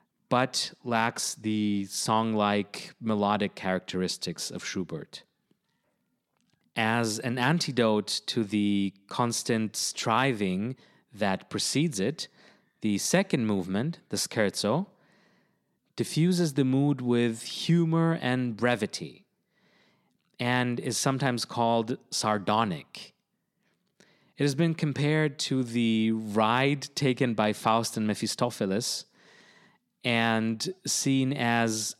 but lacks the song like melodic characteristics of Schubert. As an antidote to the constant striving that precedes it, the second movement, the scherzo, diffuses the mood with humor and brevity and is sometimes called sardonic. It has been compared to the ride taken by Faust and Mephistopheles and seen as